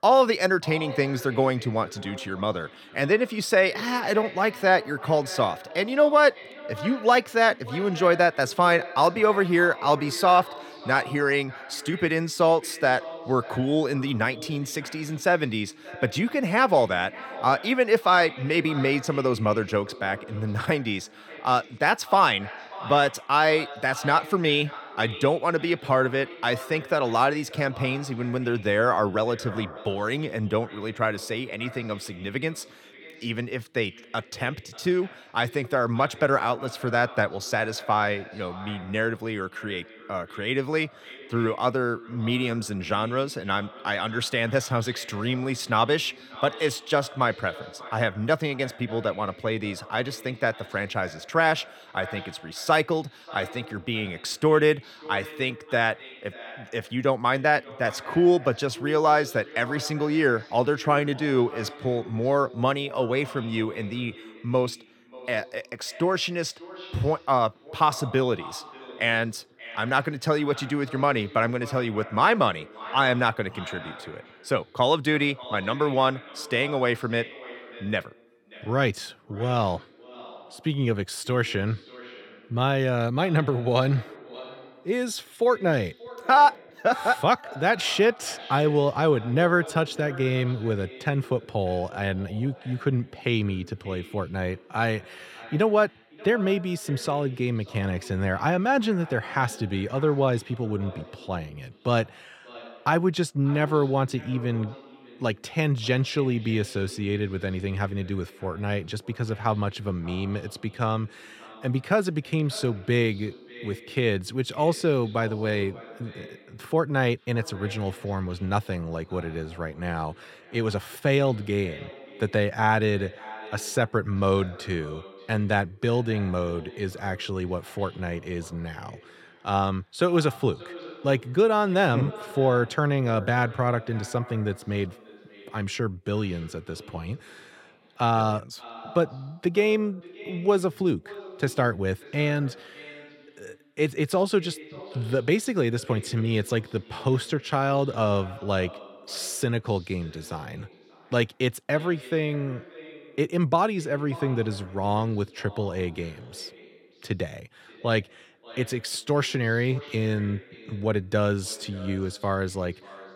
all of the entertaining things they're going to want to do to your mother. And then if you say, "Ah, I don't like that," you're called soft. And you know what? if you like that if you enjoy that that's fine i'll be over here i'll be soft not hearing stupid insults that were cool in the 1960s and 70s but you can have all that uh, even if i maybe made some of those mother jokes back in the 90s uh, that's fine but i that's not for me i don't want to be a part of it i think that a lot of these campaigns even when they're there are relatively boring and don't really try to say anything of significance even if they attempt to i think there are much better outlets for that that will satisfy you know me narratively or create uh creatively through other mediums and genres and i'm i understand this sounds extremely snobbish but it's just my preference i have nothing against people that want to play these i just think that the franchise is trash i think it's recycled i think you're being extorted i think that if if you don't mind that that's cool but just realize that every single year all they're trying to do is pull more money away from you in the most extortionist point, uh possibilities and i'm not going to tell you what to do with your money but i'm going to tell you with my money i am not going to contribute to it so call of duty my number one staying away from it never right well speaking of extortion my uh, my number one is fortnite Fuck that shit. I will I would never touch that game with a 10-foot pole and you you couldn't pay me to play Fortnite. I you know what? There may be some solid game mechanics in there. I imagine that there has to be, otherwise people wouldn't be playing it. But I would just never want to even like tangentially be associated with anything having to do with Fortnite just because of how much of a meme it's become and because it became so big with kids, which also, by the way, Fortnite in its original form was nothing like what it is right now. It was a failed game that they added a separate mode to, and that building mode is actually what Fortnite is now. Um, so it was a fluke. Like, good on them mm-hmm. for turning a bad product into something that's made, I'm sure, billions at this point. Uh, but the game was a fluke to start with. And it, it's also just the basically at this point to me, it's like the poster child of like cynical game design. Like it's everything it embodies everything that is wrong with AAA games today. Like it's extortionary in what it does to you as far as like